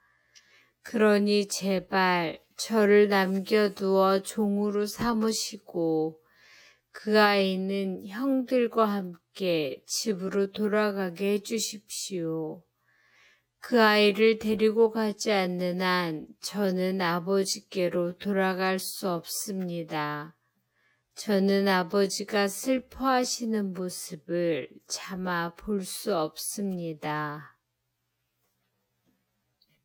그러니 제발 저를 남겨두어 종으로 삼으시고 그 아이는 형들과 함께 집으로 돌아가게 해주십시오. 그 아이를 데리고 가지 않는 한 저는 아버지께로 돌아갈 수 없습니다. 저는 아버지가 슬퍼하시는 모습을 차마 볼수 없습니다.